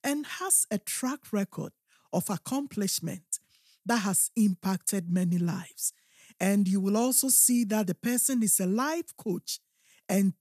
and has a track record of accomplishment that has impacted many lives. And you will also see that the person is a life coach and